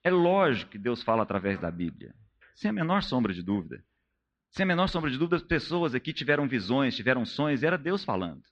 É lógico que Deus fala através da Bíblia, sem é a menor sombra de dúvida. Sem a menor sombra de dúvidas, pessoas aqui tiveram visões, tiveram sonhos, era Deus falando,